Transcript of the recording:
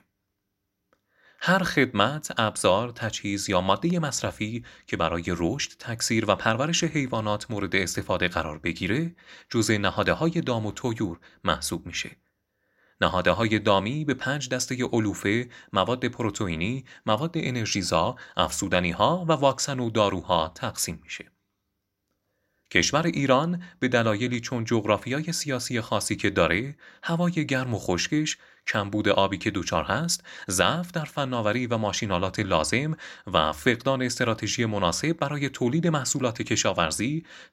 هر خدمت، ابزار، تجهیز یا ماده مصرفی که برای رشد، تکثیر و پرورش حیوانات مورد استفاده قرار بگیره، جزء نهاده های دام و تویور محسوب میشه. نهاده های دامی به پنج دسته علوفه، مواد پروتئینی، مواد انرژیزا، افسودنی ها و واکسن و داروها تقسیم میشه. کشور ایران به دلایلی چون جغرافیای سیاسی خاصی که داره، هوای گرم و خشکش، کمبود آبی که دوچار هست، ضعف در فناوری و ماشینالات لازم و فقدان استراتژی مناسب برای تولید محصولات کشاورزی